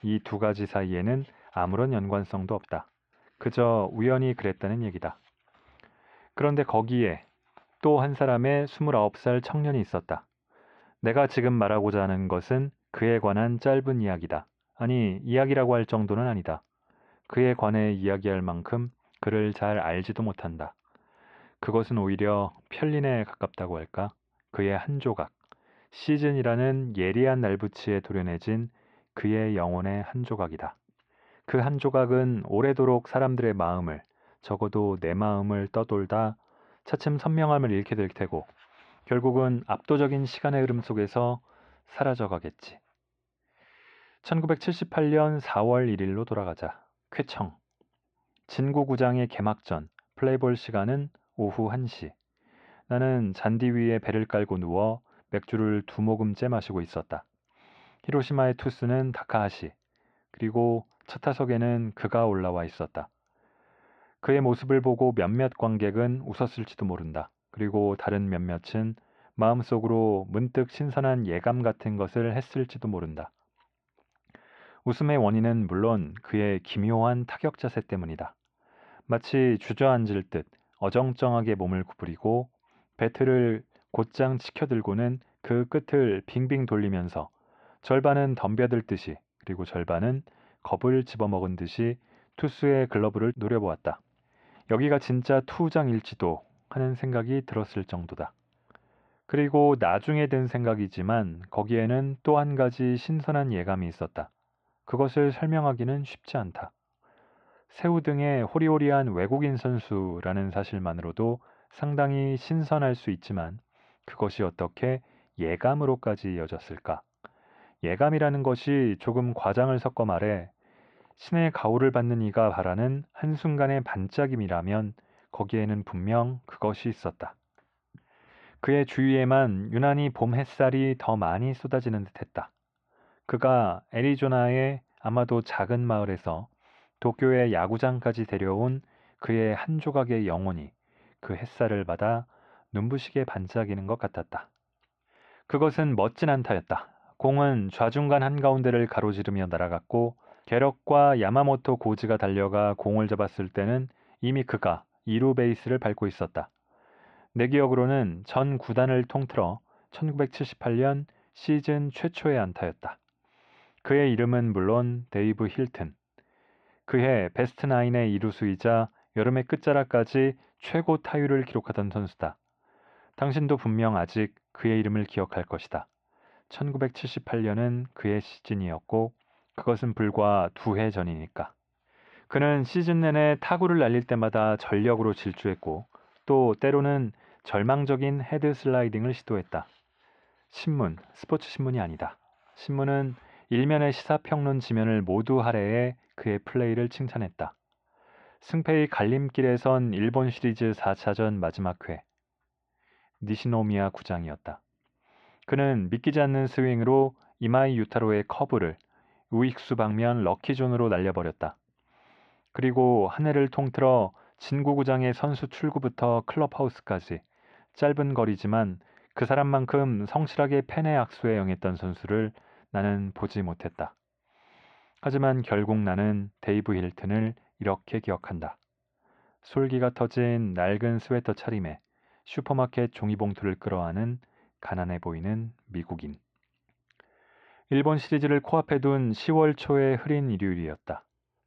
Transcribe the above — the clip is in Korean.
이두 가지 사이에는 아무런 연관성도 없다. 그저 우연히 그랬다는 얘기다. 그런데 거기에 또한 사람의 29살 청년이 있었다. 내가 지금 말하고자 하는 것은 그에 관한 짧은 이야기다. 아니, 이야기라고 할 정도는 아니다. 그에 관해 이야기할 만큼 그를 잘 알지도 못한다. 그것은 오히려 편린에 가깝다고 할까? 그의 한 조각, 시즌이라는 예리한 날부치에 도려내진 그의 영혼의 한 조각이다. 그한 조각은 오래도록 사람들의 마음을, 적어도 내 마음을 떠돌다 차츰 선명함을 잃게 될 테고 결국은 압도적인 시간의 흐름 속에서 사라져가겠지. 1978년 4월 1일로 돌아가자. 쾌청. 진구 구장의 개막전 플레이볼 시간은 오후 1시. 나는 잔디 위에 배를 깔고 누워 맥주를 두 모금째 마시고 있었다. 히로시마의 투수는 다카하시. 그리고 첫 타석에는 그가 올라와 있었다. 그의 모습을 보고 몇몇 관객은 웃었을지도 모른다. 그리고 다른 몇몇은 마음속으로 문득 신선한 예감 같은 것을 했을지도 모른다. 웃음의 원인은 물론 그의 기묘한 타격 자세 때문이다. 마치 주저앉을 듯 어정쩡하게 몸을 구부리고 배트를 곧장 치켜들고는 그 끝을 빙빙 돌리면서 절반은 덤벼들 듯이 그리고 절반은 겁을 집어먹은 듯이 투수의 글러브를 노려보았다. 여기가 진짜 투우장일지도 하는 생각이 들었을 정도다. 그리고 나중에 든 생각이지만 거기에는 또한 가지 신선한 예감이 있었다. 그것을 설명하기는 쉽지 않다. 새우등의 호리호리한 외국인 선수라는 사실만으로도 상당히 신선할 수 있지만 그것이 어떻게 예감으로까지 이어졌을까? 예감이라는 것이 조금 과장을 섞어 말해 신의 가호를 받는 이가 바라는 한순간의 반짝임이라면 거기에는 분명 그것이 있었다. 그의 주위에만 유난히 봄 햇살이 더 많이 쏟아지는 듯했다. 그가 애리조나의 아마도 작은 마을에서 도쿄의 야구장까지 데려온 그의 한 조각의 영혼이 그 햇살을 받아 눈부시게 반짝이는 것 같았다. 그것은 멋진 안타였다. 공은 좌중간 한 가운데를 가로지르며 날아갔고, 계력과 야마모토 고지가 달려가 공을 잡았을 때는 이미 그가 2루 베이스를 밟고 있었다. 내 기억으로는 전 구단을 통틀어 1978년 시즌 최초의 안타였다. 그의 이름은 물론 데이브 힐튼. 그해 베스트 나인의 이루수이자 여름의 끝자락까지 최고 타율을 기록하던 선수다. 당신도 분명 아직 그의 이름을 기억할 것이다. 1978년은 그의 시즌이었고, 그것은 불과 두해 전이니까. 그는 시즌 내내 타구를 날릴 때마다 전력으로 질주했고, 또 때로는 절망적인 헤드 슬라이딩을 시도했다. 신문, 스포츠 신문이 아니다. 신문은 일면의 시사평론 지면을 모두 할애해 그의 플레이를 칭찬했다. 승패의 갈림길에선 일본 시리즈 4차전 마지막 회. 니시노미아 구장이었다. 그는 믿기지 않는 스윙으로 이마이 유타로의 커브를 우익수 방면 럭키 존으로 날려버렸다. 그리고 한 해를 통틀어 진구 구장의 선수 출구부터 클럽하우스까지 짧은 거리지만 그 사람만큼 성실하게 팬의 악수에 영했던 선수를 나는 보지 못했다. 하지만 결국 나는 데이브 힐튼을 이렇게 기억한다. 솔기가 터진 낡은 스웨터 차림에 슈퍼마켓 종이봉투를 끌어안은 가난해 보이는 미국인. 일본 시리즈를 코앞에 둔 10월 초의 흐린 일요일이었다.